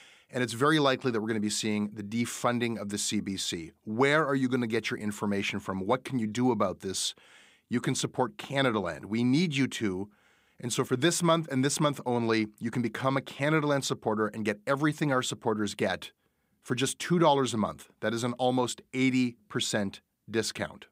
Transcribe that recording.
and it's very likely that we're going to be seeing the defunding of the cbc where are you going to get your information from what can you do about this you can support canada land we need you to. And so, for this month and this month only, you can become a Canada Land supporter and get everything our supporters get for just two dollars a month. That is an almost eighty percent discount.